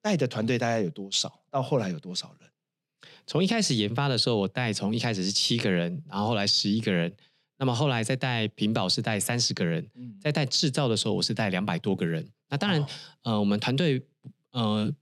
带的团队大概有多少？到后来有多少人？从一开始研发的时候，我带从一开始是七个人，然后后来十一个人。那么后来在带屏保是带三十个人、嗯，在带制造的时候，我是带两百多个人。那当然，哦、呃，我们团队呃